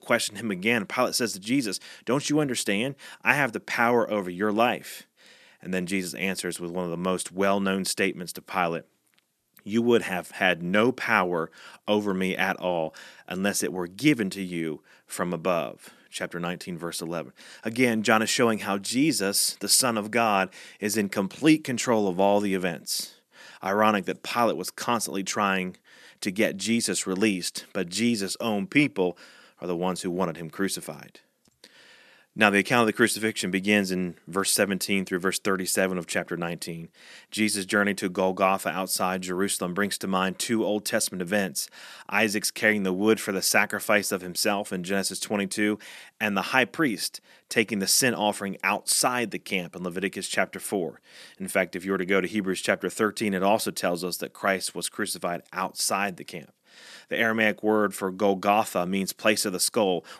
question him again. Pilate says to Jesus, Don't you understand? I have the power over your life. And then Jesus answers with one of the most well known statements to Pilate. You would have had no power over me at all unless it were given to you from above. Chapter 19, verse 11. Again, John is showing how Jesus, the Son of God, is in complete control of all the events. Ironic that Pilate was constantly trying to get Jesus released, but Jesus' own people are the ones who wanted him crucified. Now, the account of the crucifixion begins in verse 17 through verse 37 of chapter 19. Jesus' journey to Golgotha outside Jerusalem brings to mind two Old Testament events Isaac's carrying the wood for the sacrifice of himself in Genesis 22, and the high priest taking the sin offering outside the camp in Leviticus chapter 4. In fact, if you were to go to Hebrews chapter 13, it also tells us that Christ was crucified outside the camp. The Aramaic word for Golgotha means place of the skull,